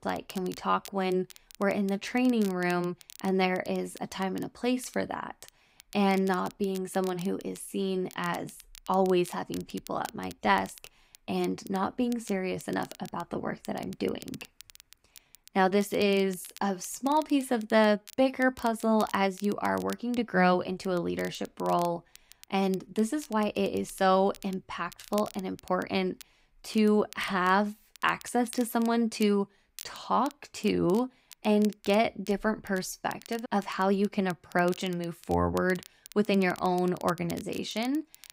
like. Can we talk when we're in the training room and there is a time and a place for that? And not being someone who is seen as always having people at my desk and not being serious enough about the work that I'm doing. Now, this is a small piece of the bigger puzzle as you are working to grow into a leadership role. And this is why it is so impactful and important to have access to someone to talk to and get different perspective of how you can approach and move forward within your own organization